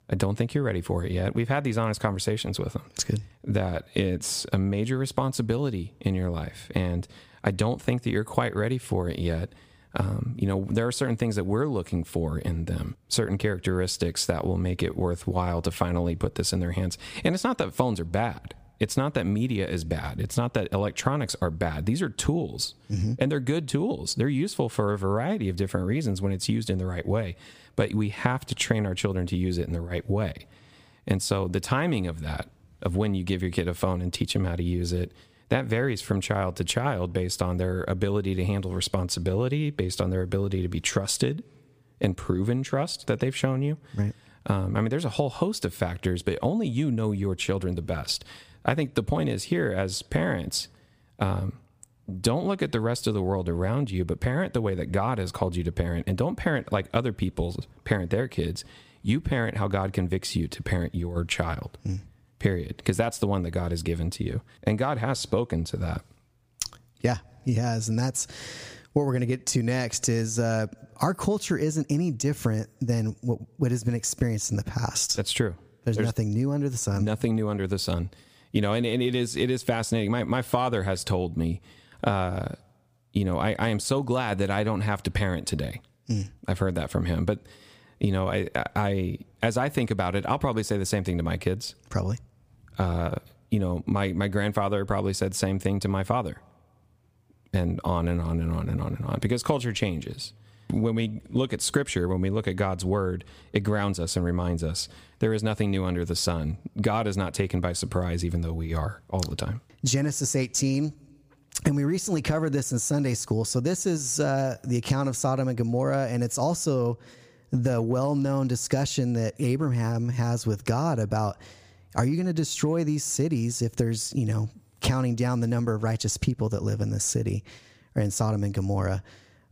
I don't think you're ready for it yet. We've had these honest conversations with them. That's good. That it's a major responsibility in your life, and I don't think that you're quite ready for it yet. Um, you know, there are certain things that we're looking for in them, certain characteristics that will make it worthwhile to finally put this in their hands. And it's not that phones are bad it's not that media is bad it's not that electronics are bad these are tools mm-hmm. and they're good tools they're useful for a variety of different reasons when it's used in the right way but we have to train our children to use it in the right way and so the timing of that of when you give your kid a phone and teach them how to use it that varies from child to child based on their ability to handle responsibility based on their ability to be trusted and proven trust that they've shown you right um, i mean there's a whole host of factors but only you know your children the best i think the point is here as parents um, don't look at the rest of the world around you but parent the way that god has called you to parent and don't parent like other people's parent their kids you parent how god convicts you to parent your child period because that's the one that god has given to you and god has spoken to that yeah he has and that's what we're going to get to next is uh, our culture isn't any different than what, what has been experienced in the past that's true there's, there's nothing th- new under the sun nothing new under the sun you know and, and it is it is fascinating my my father has told me uh you know i i am so glad that i don't have to parent today mm. i've heard that from him but you know i i as i think about it i'll probably say the same thing to my kids probably uh you know my my grandfather probably said the same thing to my father and on and on and on and on and on because culture changes when we look at scripture when we look at god's word it grounds us and reminds us there is nothing new under the sun. God is not taken by surprise, even though we are all the time. Genesis 18. And we recently covered this in Sunday school. So, this is uh, the account of Sodom and Gomorrah. And it's also the well known discussion that Abraham has with God about are you going to destroy these cities if there's, you know, counting down the number of righteous people that live in this city or in Sodom and Gomorrah?